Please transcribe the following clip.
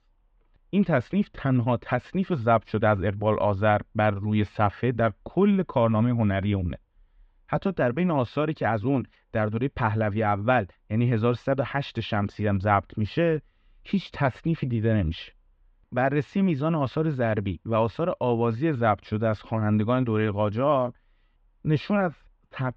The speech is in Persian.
این تصنیف تنها تصنیف ضبط شده از اقبال آذر بر روی صفحه در کل کارنامه هنری اونه. حتی در بین آثاری که از اون در دوره پهلوی اول یعنی 1308 شمسی هم ضبط میشه هیچ تصنیفی دیده نمیشه بررسی میزان آثار ضربی و آثار آوازی ضبط شده از خوانندگان دوره قاجار نشون از